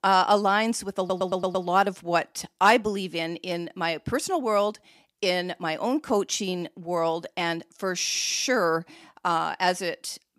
aligns with a lot of what i believe in in my personal world in my own coaching world and for sure uh, as it